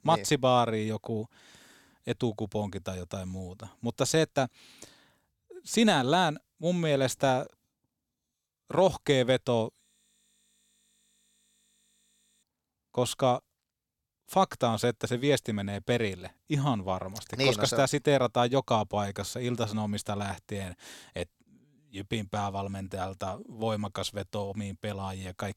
matsibaariin joku etukuponki tai jotain muuta, mutta se, että sinällään mun mielestä rohkea veto koska fakta on se, että se viesti menee perille ihan varmasti, niin koska on, se on. sitä siteerataan joka paikassa, iltasanomista lähtien, että Jypin päävalmentajalta voimakas veto omiin pelaajiin ja